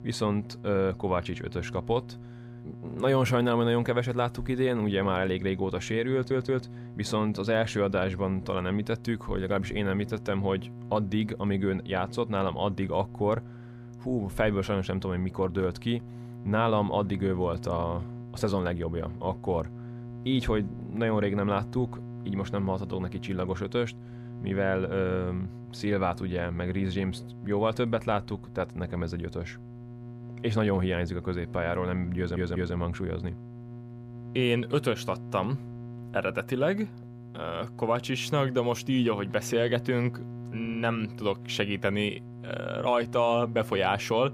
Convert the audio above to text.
viszont Kovácsics ötös kapott, nagyon sajnálom, hogy nagyon keveset láttuk idén, ugye már elég régóta sérült, viszont az első adásban talán említettük, hogy legalábbis én említettem, hogy addig, amíg ő játszott, nálam addig akkor, hú, fejből sajnos nem tudom, hogy mikor dőlt ki, nálam addig ő volt a, a, szezon legjobbja akkor. Így, hogy nagyon rég nem láttuk, így most nem hallhatok neki csillagos ötöst, mivel ö, Szilvát ugye, meg Reese james jóval többet láttuk, tehát nekem ez egy ötös és nagyon hiányzik a középpályáról, nem győzem hangsúlyozni. Én ötöst adtam eredetileg Kovács de most így, ahogy beszélgetünk, nem tudok segíteni rajta befolyásol,